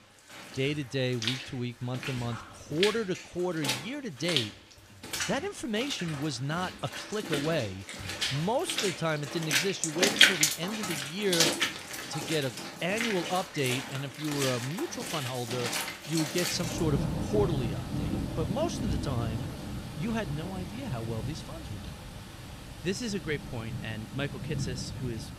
day-to-day, week-to-week, month-to-month, quarter-to-quarter, year-to-date, that information was not a click away. Most of the time it didn't exist. You waited till the end of the year to get a an annual update, and if you were a mutual fund holder, you would get some sort of quarterly update. But most of the time, you had no idea how well these funds were doing. This is a great point and Michael Kitsis, who is